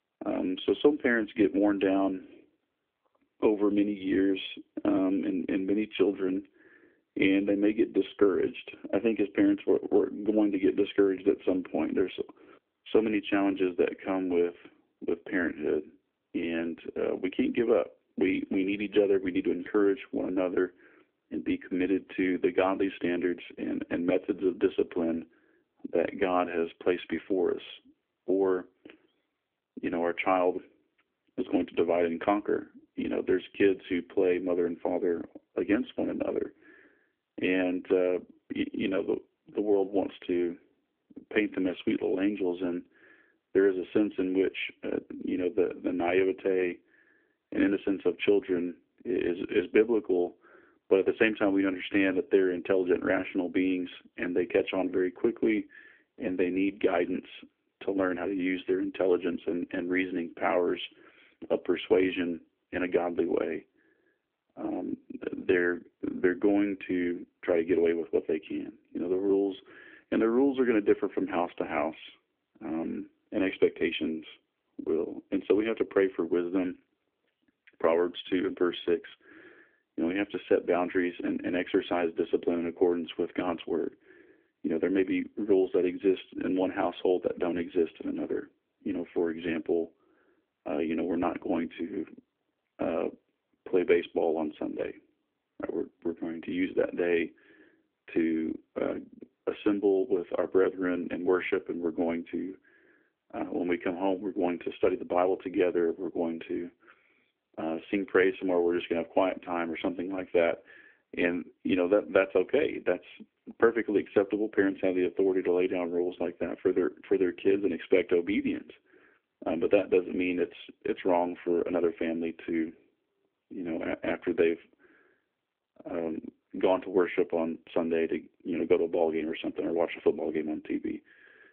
Um, so, some parents get worn down over many years um, and, and many children, and they may get discouraged. I think as parents, were are going to get discouraged at some point. There's so many challenges that come with with parenthood and uh we can't give up. We we need each other. We need to encourage one another and be committed to the godly standards and and methods of discipline that God has placed before us or you know our child is going to divide and conquer. You know, there's kids who play mother and father against one another. And uh you, you know the the world wants to paint them as sweet little angels and there is a sense in which uh, you know the, the naivete and innocence of children is is biblical but at the same time we understand that they're intelligent rational beings and they catch on very quickly and they need guidance to learn how to use their intelligence and and reasoning powers of persuasion in a godly way um they're they're going to try to get away with what they can you know the rules and the rules are going to differ from house to house um and expectations will, and so we have to pray for wisdom. Proverbs two and verse six. You know, we have to set boundaries and, and exercise discipline in accordance with God's word. You know, there may be rules that exist in one household that don't exist in another. You know, for example, uh, you know, we're not going to uh, play baseball on Sunday. Right? We're we're going to use that day to uh, assemble with our brethren and worship, and we're going to. Uh, when we come home, we're going to study the Bible together. We're going to uh, sing praise somewhere. We're just going to have quiet time or something like that, and you know that that's okay. That's perfectly acceptable. Parents have the authority to lay down rules like that for their for their kids and expect obedience. Um, but that doesn't mean it's it's wrong for another family to, you know, a, after they've um, gone to worship on Sunday to you know go to a ball game or something or watch a football game on TV.